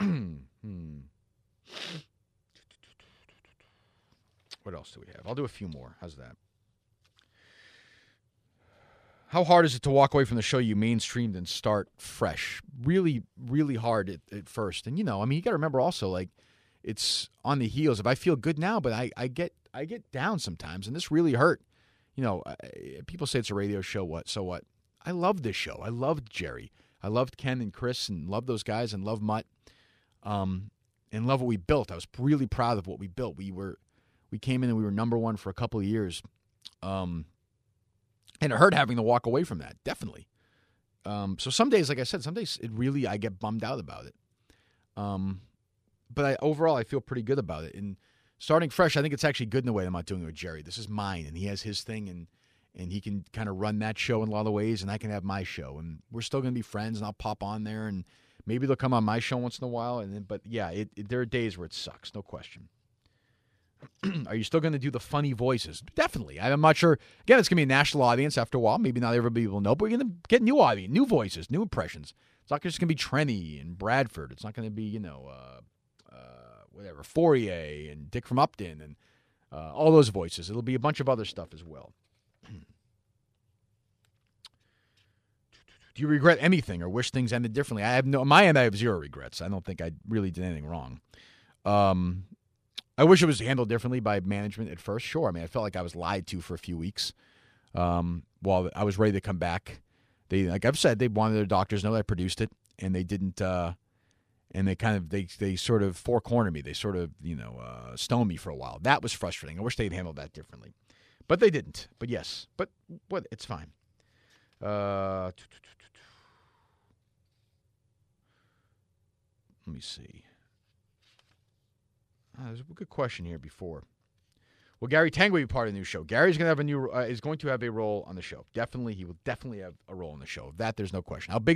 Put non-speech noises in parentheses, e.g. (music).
(clears throat) what else do we have? I'll do a few more. How's that? How hard is it to walk away from the show you mainstreamed and start fresh? Really, really hard at, at first. And you know, I mean, you got to remember also, like it's on the heels. If I feel good now, but I, I get I get down sometimes, and this really hurt. You know, I, people say it's a radio show. What? So what? I love this show. I loved Jerry. I loved Ken and Chris, and love those guys, and love Mutt. Um, and love what we built. I was really proud of what we built. We were we came in and we were number one for a couple of years. Um and it hurt having to walk away from that. Definitely. Um so some days, like I said, some days it really I get bummed out about it. Um but I overall I feel pretty good about it. And starting fresh, I think it's actually good in the way that I'm not doing it with Jerry. This is mine and he has his thing and, and he can kind of run that show in a lot of ways and I can have my show and we're still gonna be friends and I'll pop on there and Maybe they'll come on my show once in a while, and then, but yeah, it, it, there are days where it sucks, no question. (clears throat) are you still going to do the funny voices? Definitely. I'm not sure. Again, it's going to be a national audience after a while. Maybe not everybody will know, but we're going to get new audience, new voices, new impressions. It's not just going to be Trenny and Bradford. It's not going to be you know uh, uh, whatever Fourier and Dick from Upton and uh, all those voices. It'll be a bunch of other stuff as well. (clears throat) you regret anything or wish things ended differently i have no my end i have zero regrets i don't think i really did anything wrong um i wish it was handled differently by management at first sure i mean i felt like i was lied to for a few weeks um while i was ready to come back they like i've said they wanted their doctors to know that i produced it and they didn't uh, and they kind of they they sort of four-corner me they sort of you know uh stoned me for a while that was frustrating i wish they'd handled that differently but they didn't but yes but what it's fine let me see. There's a good question here before. Will Gary will be part of the new show. Gary's gonna have a new is going to have a role on the show. Definitely, he will definitely have a role on the show. That there's no question. How